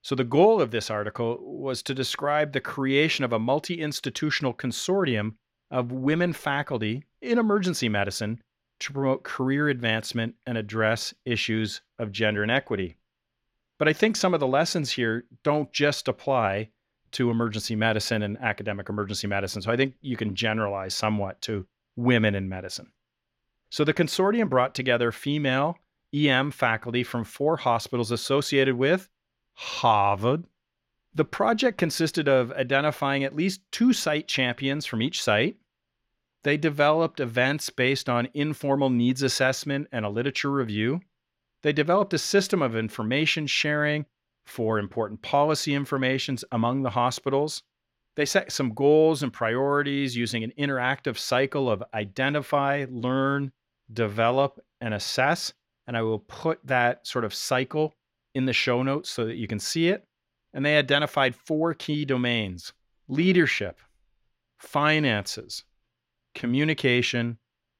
So, the goal of this article was to describe the creation of a multi institutional consortium of women faculty in emergency medicine to promote career advancement and address issues of gender inequity. But I think some of the lessons here don't just apply to emergency medicine and academic emergency medicine. So I think you can generalize somewhat to women in medicine. So the consortium brought together female EM faculty from four hospitals associated with Harvard. The project consisted of identifying at least two site champions from each site, they developed events based on informal needs assessment and a literature review. They developed a system of information sharing for important policy information among the hospitals. They set some goals and priorities using an interactive cycle of identify, learn, develop, and assess. And I will put that sort of cycle in the show notes so that you can see it. And they identified four key domains leadership, finances, communication,